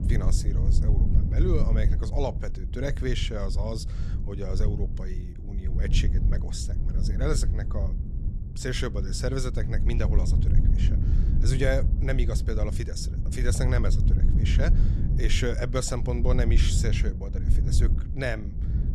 finanszíroz Európán belül, amelyeknek az alapvető törekvése az az, hogy az Európai Unió egységét megoszták, mert azért ezeknek a szélsőbordai szervezeteknek mindenhol az a törekvése. Ez ugye nem igaz például a Fideszre. A Fidesznek nem ez a törekvése, és ebből a szempontból nem is szélsőbb a Fidesz. Ők nem